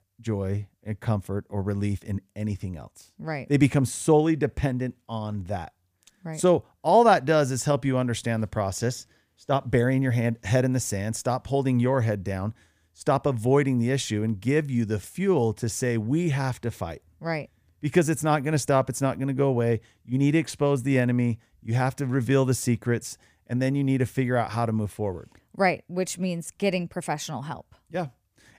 joy and comfort or relief in anything else. Right. They become solely dependent on that. Right. So all that does is help you understand the process, stop burying your hand head in the sand, stop holding your head down, stop avoiding the issue and give you the fuel to say we have to fight. Right. Because it's not going to stop, it's not going to go away. You need to expose the enemy, you have to reveal the secrets and then you need to figure out how to move forward. Right, which means getting professional help. Yeah.